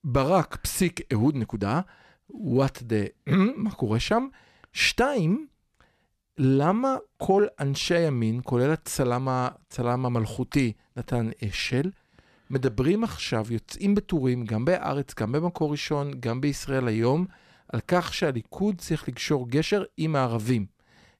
ברק פסיק אהוד נקודה, מה the... קורה שם? שתיים, למה כל אנשי הימין, כולל הצלם המלכותי נתן אשל, מדברים עכשיו, יוצאים בטורים, גם בארץ, גם במקור ראשון, גם בישראל היום, על כך שהליכוד צריך לקשור גשר עם הערבים.